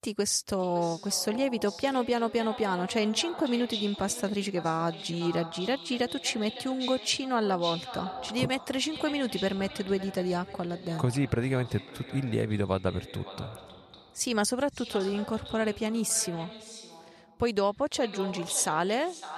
questo, questo lievito piano piano piano piano, cioè in 5 minuti di impastatrice che va a gira gira gira, tu ci metti un goccino alla volta. Ci devi Co- mettere 5 minuti per mettere due dita di acqua là dentro. Così praticamente tutto il lievito va dappertutto. Sì, ma soprattutto lo devi incorporare pianissimo. Poi dopo ci aggiungi il sale...